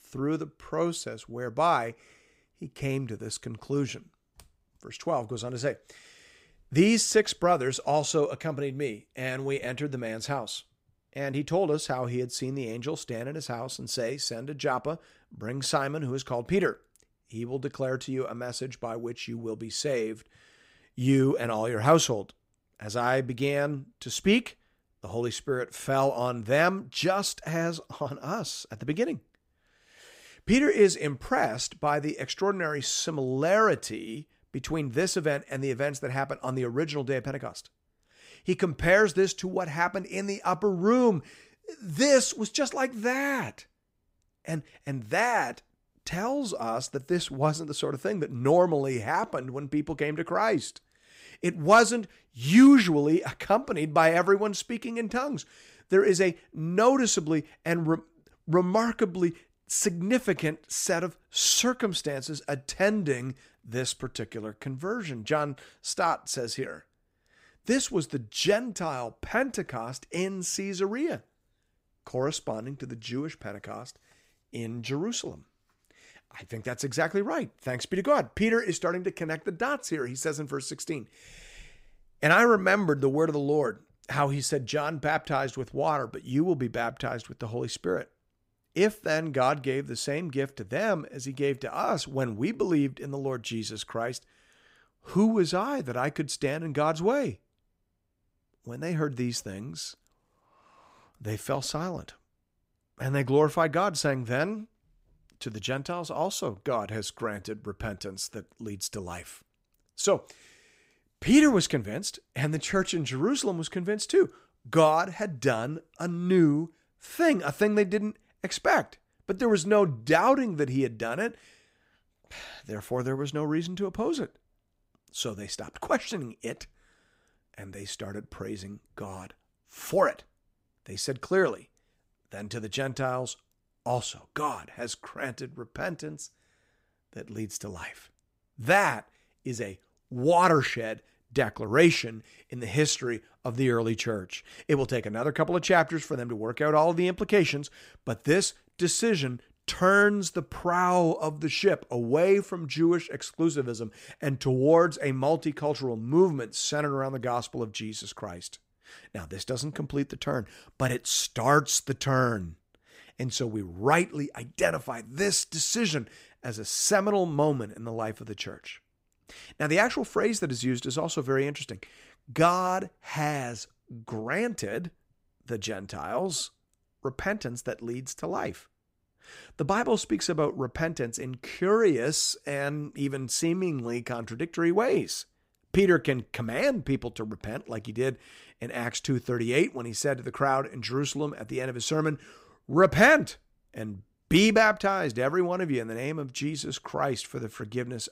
through the process whereby he came to this conclusion. Verse 12 goes on to say These six brothers also accompanied me, and we entered the man's house. And he told us how he had seen the angel stand in his house and say, Send to Joppa, bring Simon, who is called Peter. He will declare to you a message by which you will be saved, you and all your household. As I began to speak, the holy spirit fell on them just as on us at the beginning peter is impressed by the extraordinary similarity between this event and the events that happened on the original day of pentecost he compares this to what happened in the upper room this was just like that and and that tells us that this wasn't the sort of thing that normally happened when people came to christ it wasn't usually accompanied by everyone speaking in tongues. There is a noticeably and re- remarkably significant set of circumstances attending this particular conversion. John Stott says here this was the Gentile Pentecost in Caesarea, corresponding to the Jewish Pentecost in Jerusalem. I think that's exactly right. Thanks be to God. Peter is starting to connect the dots here. He says in verse 16, And I remembered the word of the Lord, how he said, John baptized with water, but you will be baptized with the Holy Spirit. If then God gave the same gift to them as he gave to us when we believed in the Lord Jesus Christ, who was I that I could stand in God's way? When they heard these things, they fell silent and they glorified God, saying, Then, to the Gentiles, also, God has granted repentance that leads to life. So, Peter was convinced, and the church in Jerusalem was convinced too. God had done a new thing, a thing they didn't expect. But there was no doubting that He had done it. Therefore, there was no reason to oppose it. So, they stopped questioning it, and they started praising God for it. They said clearly, then to the Gentiles, also, God has granted repentance that leads to life. That is a watershed declaration in the history of the early church. It will take another couple of chapters for them to work out all of the implications, but this decision turns the prow of the ship away from Jewish exclusivism and towards a multicultural movement centered around the gospel of Jesus Christ. Now this doesn't complete the turn, but it starts the turn and so we rightly identify this decision as a seminal moment in the life of the church now the actual phrase that is used is also very interesting god has granted the gentiles repentance that leads to life. the bible speaks about repentance in curious and even seemingly contradictory ways peter can command people to repent like he did in acts two thirty eight when he said to the crowd in jerusalem at the end of his sermon. Repent and be baptized, every one of you, in the name of Jesus Christ for the forgiveness